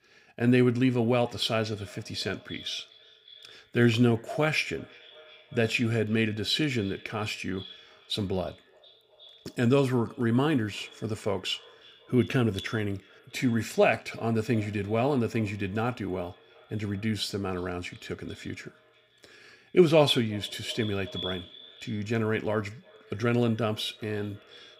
and they would leave a welt the size of a 50 cent piece. There's no question that you had made a decision that cost you some blood. And those were reminders for the folks who had come to the training to reflect on the things you did well and the things you did not do well, and to reduce the amount of rounds you took in the future. It was also used to stimulate the brain, to generate large adrenaline dumps, and